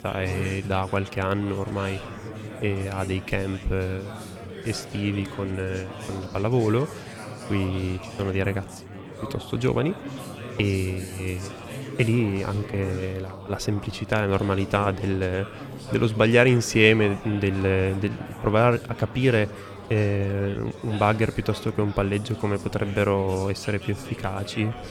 e da qualche anno ormai eh, ha dei camp estivi con, con la pallavolo. Qui ci sono dei ragazzi piuttosto giovani e, e lì anche la, la semplicità e la normalità del, dello sbagliare insieme, del, del provare a capire eh, un bugger piuttosto che un palleggio come potrebbero essere più efficaci